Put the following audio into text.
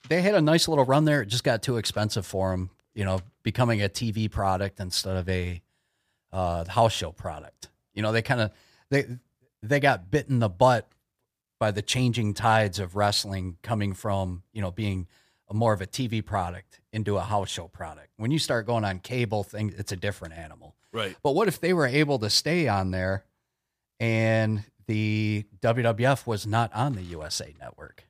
they had a nice little run there, it just got too expensive for them you know becoming a tv product instead of a uh, house show product you know they kind of they they got bit in the butt by the changing tides of wrestling coming from you know being a more of a tv product into a house show product when you start going on cable thing it's a different animal right but what if they were able to stay on there and the wwf was not on the usa network